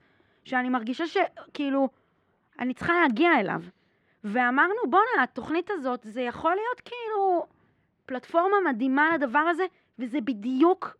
שאני מרגישה שכאילו... אני צריכה להגיע אליו. ואמרנו, בואנה, התוכנית הזאת, זה יכול להיות כאילו פלטפורמה מדהימה לדבר הזה, וזה בדיוק